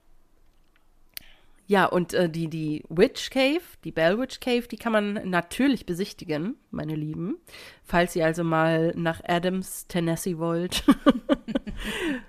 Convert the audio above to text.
ja, und äh, die, die Witch Cave, die Bell Witch Cave, die kann man natürlich besichtigen, meine Lieben. Falls ihr also mal nach Adams Tennessee wollt,